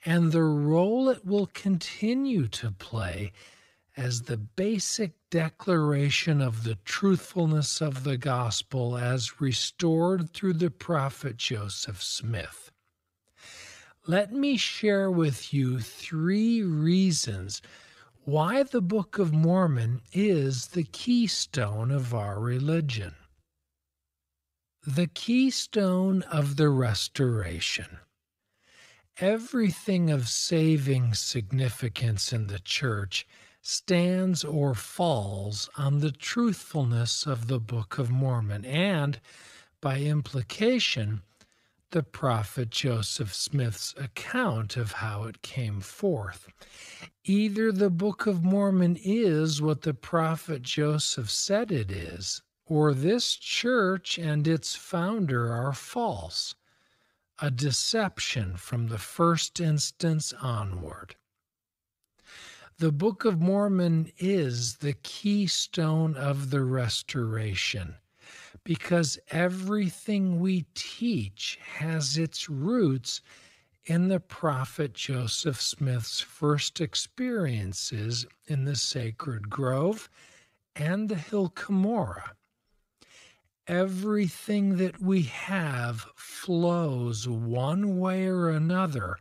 and the role it will continue to play as the basic declaration of the truthfulness of the Gospel as restored through the prophet Joseph Smith. Let me share with you three reasons why the Book of Mormon is the keystone of our religion. The Keystone of the Restoration Everything of saving significance in the church stands or falls on the truthfulness of the Book of Mormon and, by implication, the Prophet Joseph Smith's account of how it came forth. Either the Book of Mormon is what the Prophet Joseph said it is, or this church and its founder are false, a deception from the first instance onward. The Book of Mormon is the keystone of the Restoration because everything we teach has its roots in the Prophet Joseph Smith's first experiences in the Sacred Grove and the Hill Cumorah. Everything that we have flows one way or another